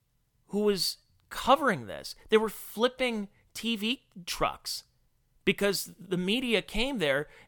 who was covering this they were flipping tv trucks because the media came there